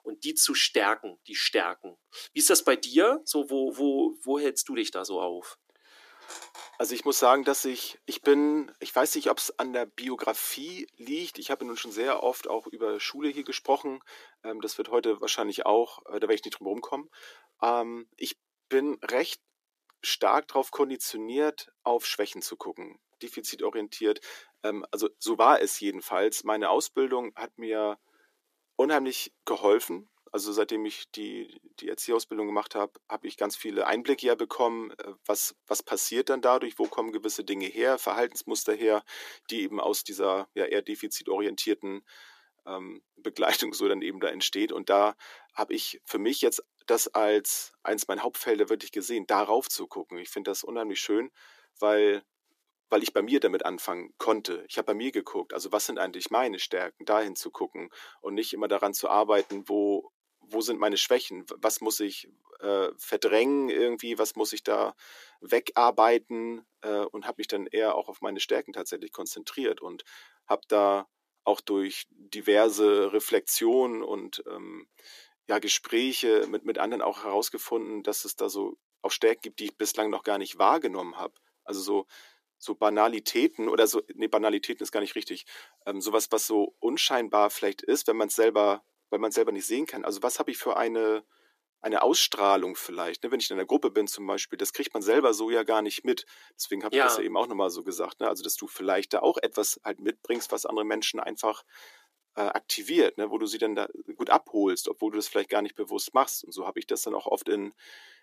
Und die zu stärken, die Stärken. Wie ist das bei dir? So, wo, wo, wo hältst du dich da so auf? Also ich muss sagen, dass ich, ich bin, ich weiß nicht, ob es an der Biografie liegt. Ich habe nun schon sehr oft auch über Schule hier gesprochen. Das wird heute wahrscheinlich auch, da werde ich nicht drum rumkommen. Ich bin recht stark darauf konditioniert, auf Schwächen zu gucken, defizitorientiert. Also so war es jedenfalls. Meine Ausbildung hat mir unheimlich geholfen. Also, seitdem ich die die Erzieherausbildung gemacht habe, habe ich ganz viele Einblicke ja bekommen. Was was passiert dann dadurch? Wo kommen gewisse Dinge her? Verhaltensmuster her, die eben aus dieser ja eher defizitorientierten ähm, Begleitung so dann eben da entsteht. Und da habe ich für mich jetzt das als eins meiner Hauptfelder wirklich gesehen, darauf zu gucken. Ich finde das unheimlich schön, weil, weil ich bei mir damit anfangen konnte. Ich habe bei mir geguckt. Also, was sind eigentlich meine Stärken, dahin zu gucken und nicht immer daran zu arbeiten, wo wo sind meine Schwächen, was muss ich äh, verdrängen irgendwie, was muss ich da wegarbeiten äh, und habe mich dann eher auch auf meine Stärken tatsächlich konzentriert und habe da auch durch diverse Reflexionen und ähm, ja, Gespräche mit, mit anderen auch herausgefunden, dass es da so auch Stärken gibt, die ich bislang noch gar nicht wahrgenommen habe. Also so, so Banalitäten oder so, nee, Banalitäten ist gar nicht richtig, ähm, sowas, was so unscheinbar vielleicht ist, wenn man es selber weil man es selber nicht sehen kann also was habe ich für eine eine Ausstrahlung vielleicht ne? wenn ich in einer Gruppe bin zum Beispiel das kriegt man selber so ja gar nicht mit deswegen habe ja. ich das ja eben auch noch mal so gesagt ne? also dass du vielleicht da auch etwas halt mitbringst was andere Menschen einfach äh, aktiviert ne? wo du sie dann da gut abholst obwohl du das vielleicht gar nicht bewusst machst und so habe ich das dann auch oft in